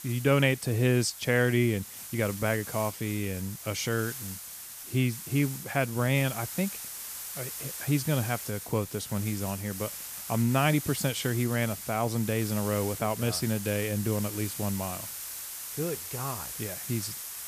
you donate to his charity and you got a bag of coffee and a shirt and he he had ran i think He's gonna to have to quote this when he's on here, but I'm ninety percent sure he ran a thousand days in a row without oh missing a day and doing at least one mile. Good God! Yeah, he's